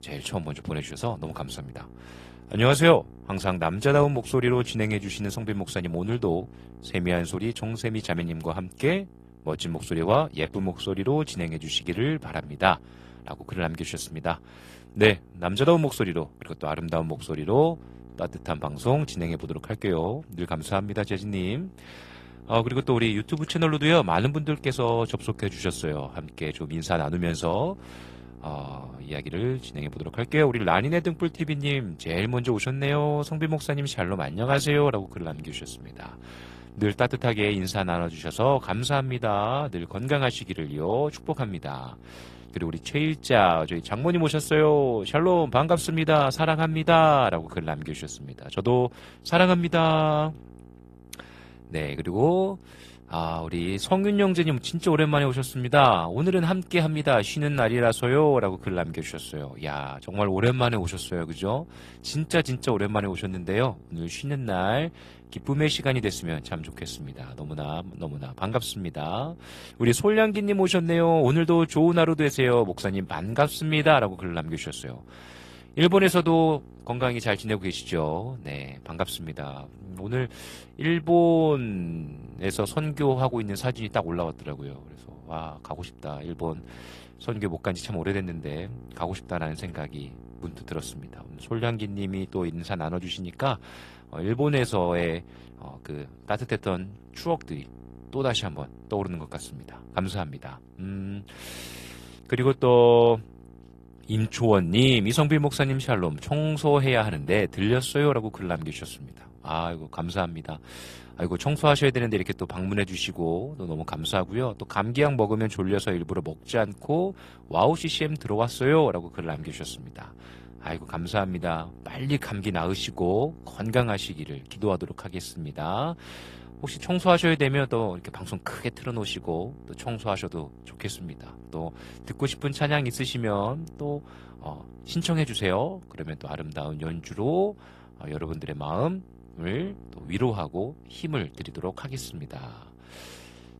제일 처음 먼저 보내주셔서 너무 감사합니다. 안녕하세요. 항상 남자다운 목소리로 진행해주시는 성빈 목사님 오늘도 세미한 소리 정세미 자매님과 함께 멋진 목소리와 예쁜 목소리로 진행해 주시기를 바랍니다. 라고 글을 남겨주셨습니다. 네, 남자다운 목소리로 그리고 또 아름다운 목소리로 따뜻한 방송 진행해 보도록 할게요. 늘 감사합니다. 재진님. 어, 그리고 또 우리 유튜브 채널로도요. 많은 분들께서 접속해 주셨어요. 함께 좀 인사 나누면서 어, 이야기를 진행해 보도록 할게요. 우리 라니네 등불 t v 님 제일 먼저 오셨네요. 성비목사님 샬롬 안녕하세요. 라고 글을 남겨주셨습니다. 늘 따뜻하게 인사 나눠주셔서 감사합니다. 늘 건강하시기를요. 축복합니다. 그리고 우리 최일자 저희 장모님 오셨어요. 샬롬 반갑습니다. 사랑합니다. 라고 글 남겨주셨습니다. 저도 사랑합니다. 네, 그리고 아, 우리 성윤영재님 진짜 오랜만에 오셨습니다. 오늘은 함께 합니다. 쉬는 날이라서요. 라고 글 남겨주셨어요. 야, 정말 오랜만에 오셨어요. 그죠? 진짜 진짜 오랜만에 오셨는데요. 오늘 쉬는 날. 기쁨의 시간이 됐으면 참 좋겠습니다. 너무나 너무나 반갑습니다. 우리 솔량기님 오셨네요. 오늘도 좋은 하루 되세요, 목사님. 반갑습니다.라고 글을 남겨주셨어요. 일본에서도 건강히 잘 지내고 계시죠. 네, 반갑습니다. 오늘 일본에서 선교하고 있는 사진이 딱 올라왔더라고요. 그래서 와 가고 싶다. 일본 선교 못간지참 오래됐는데 가고 싶다라는 생각이 문득 들었습니다. 오늘 솔량기님이 또 인사 나눠주시니까. 일본에서의 그 따뜻했던 추억들이 또 다시 한번 떠오르는 것 같습니다. 감사합니다. 음. 그리고 또 임초원님 이성비 목사님샬롬 청소해야 하는데 들렸어요라고 글을 남기셨습니다. 아이고 감사합니다. 아이고 청소하셔야 되는데 이렇게 또 방문해 주시고 또 너무 감사하고요. 또 감기약 먹으면 졸려서 일부러 먹지 않고 와우씨씨엠 들어왔어요라고 글을 남기셨습니다. 아이고 감사합니다. 빨리 감기 나으시고 건강하시기를 기도하도록 하겠습니다. 혹시 청소하셔야 되면 또 이렇게 방송 크게 틀어놓으시고 또 청소하셔도 좋겠습니다. 또 듣고 싶은 찬양 있으시면 또어 신청해 주세요. 그러면 또 아름다운 연주로 어 여러분들의 마음을 또 위로하고 힘을 드리도록 하겠습니다.